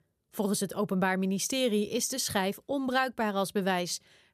Volgens het Openbaar Ministerie is de schijf onbruikbaar als bewijs: